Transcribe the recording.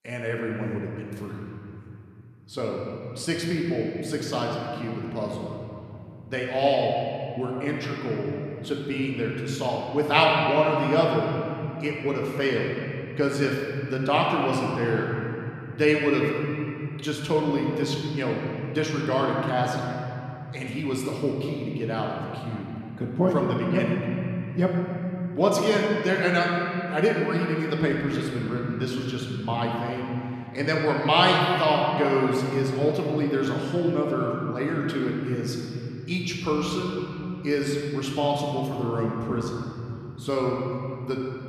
and everyone would have been free. So six people, six sides of the cube of the puzzle, they all were integral to being there to solve it. Without one or the other, it would have failed. Because if the doctor wasn't there, they would have just totally dis you know disregarded Kazan, and he was the whole key to get out of the cube. Good point from the beginning. Yep. yep once again there and I'm, i didn't read any of the papers that's been written this was just my thing and then where my thought goes is ultimately there's a whole nother layer to it is each person is responsible for their own prison so the